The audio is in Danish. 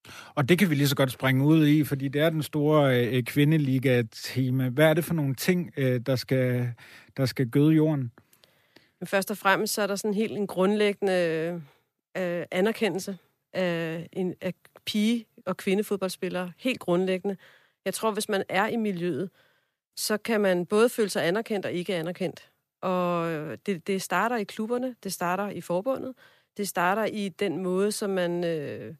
Og det kan vi lige så godt springe ud i, fordi det er den store kvindeliga-tema. Hvad er det for nogle ting, der skal, der skal gøde jorden? Men først og fremmest så er der sådan helt en grundlæggende anerkendelse af, en, af pige og kvindefodboldspillere, helt grundlæggende. Jeg tror, hvis man er i miljøet, så kan man både føle sig anerkendt og ikke anerkendt. Og det, det starter i klubberne, det starter i forbundet, det starter i den måde, som man